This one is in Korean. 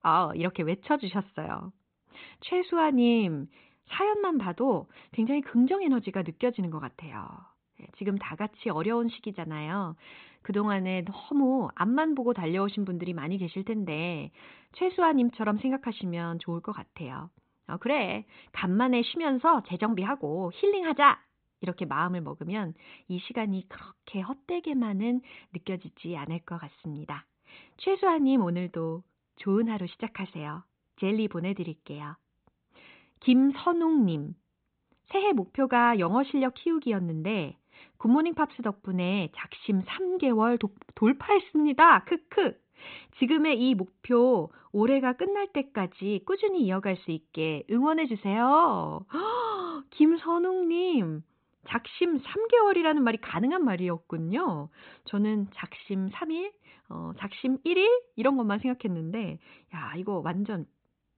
어, 이렇게 외쳐주셨어요. 최수아님 사연만 봐도 굉장히 긍정 에너지가 느껴지는 것 같아요. 지금 다 같이 어려운 시기잖아요. 그동안에 너무 앞만 보고 달려오신 분들이 많이 계실텐데 최수아님처럼 생각하시면 좋을 것 같아요. 어 그래, 간만에 쉬면서 재정비하고 힐링하자. 이렇게 마음을 먹으면 이 시간이 그렇게 헛되게만은 느껴지지 않을 것 같습니다. 최수아님 오늘도 좋은 하루 시작하세요. 젤리 보내드릴게요. 김선욱님, 새해 목표가 영어 실력 키우기였는데, 굿모닝 팝스 덕분에 작심 3개월 도, 돌파했습니다. 크크! 지금의 이 목표 올해가 끝날 때까지 꾸준히 이어갈 수 있게 응원해주세요. 어, 김선욱님, 작심 3개월이라는 말이 가능한 말이었군요. 저는 작심 3일, 어, 작심 1일, 이런 것만 생각했는데, 야, 이거 완전